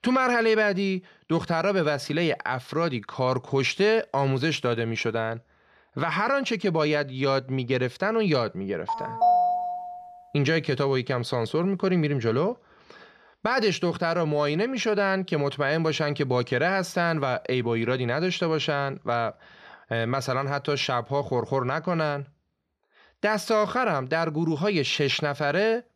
تو مرحله بعدی دخترها به وسیله افرادی کارکشته آموزش داده میشدن و هر آنچه که باید یاد میگرفتن و یاد میگرفتن اینجای کتاب رو یکم سانسور میکنیم میریم جلو بعدش دخترها معاینه میشدن که مطمئن باشن که باکره هستن و ایبا رادی نداشته باشن و مثلا حتی شبها خورخور نکنن دست آخر هم در گروه های شش نفره